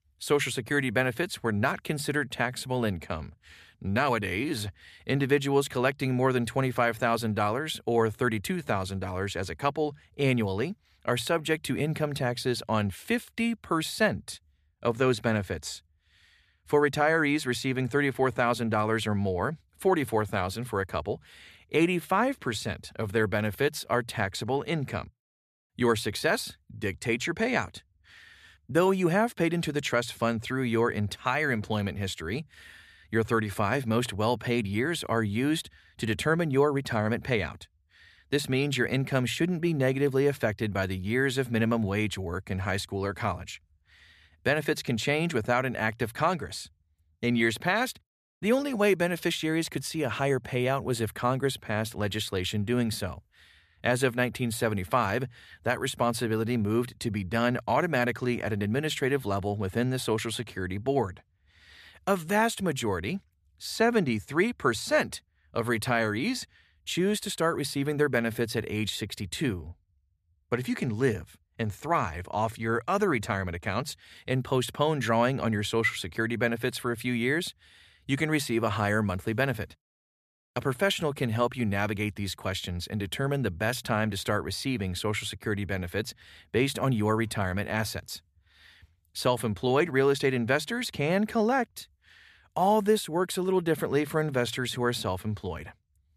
Social Security benefits were not considered taxable income. Nowadays, individuals collecting more than $25,000 or $32,000 as a couple annually are subject to income taxes on 50% of those benefits. For retirees receiving $34,000 or more, $44,000 for a couple, 85% of their benefits are taxable income. Your success dictates your payout. Though you have paid into the trust fund through your entire employment history, your 35 most well paid years are used to determine your retirement payout. This means your income shouldn't be negatively affected by the years of minimum wage work in high school or college. Benefits can change without an act of Congress. In years past, the only way beneficiaries could see a higher payout was if Congress passed legislation doing so. As of 1975, that responsibility moved to be done automatically at an administrative level within the Social Security Board. A vast majority, 73%, of retirees choose to start receiving their benefits at age 62. But if you can live and thrive off your other retirement accounts and postpone drawing on your Social Security benefits for a few years, you can receive a higher monthly benefit. A professional can help you navigate these questions and determine the best time to start receiving Social Security benefits based on your retirement assets. Self employed real estate investors can collect. All this works a little differently for investors who are self employed.